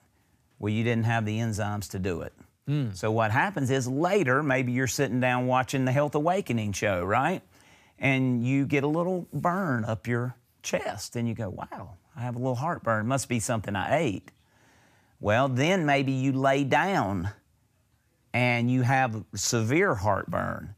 Well, you didn't have the enzymes to do it. Mm. So, what happens is later, maybe you're sitting down watching the Health Awakening show, right? And you get a little burn up your chest and you go, wow, I have a little heartburn. Must be something I ate. Well, then maybe you lay down and you have severe heartburn